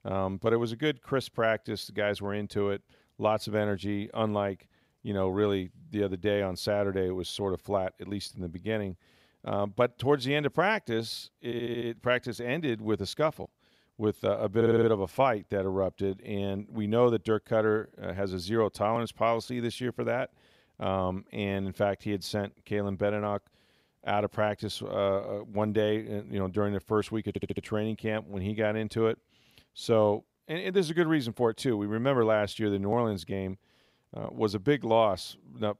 um, but it was a good crisp practice. The guys were into it, lots of energy. Unlike you know, really the other day on Saturday, it was sort of flat, at least in the beginning. Uh, but towards the end of practice, it practice ended with a scuffle, with uh, a bit of a fight that erupted. And we know that Dirk Cutter uh, has a zero tolerance policy this year for that. Um, and in fact, he had sent Kalen Benenock out of practice uh, one day, you know, during the first week of training camp when he got into it. So, and there's a good reason for it too. We remember last year the New Orleans game uh, was a big loss not